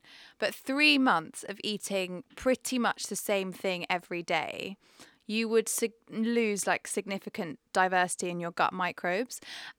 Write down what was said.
But three months of eating pretty much the same thing every day, you would sig- lose like significant diversity in your gut microbes.